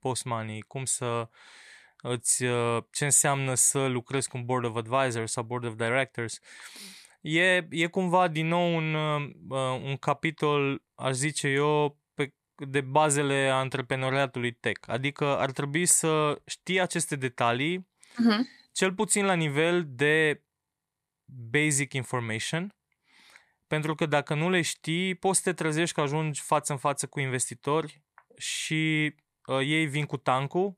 post-money, cum să îți, uh, ce înseamnă să lucrezi cu un board of advisors sau board of directors. E, e cumva, din nou, un, uh, un capitol, aș zice eu, pe, de bazele antreprenoriatului tech. Adică ar trebui să știi aceste detalii. Mm-hmm. Cel puțin la nivel de basic information Pentru că dacă nu le știi, poți să te trezești că ajungi față în față cu investitori Și uh, ei vin cu tancul,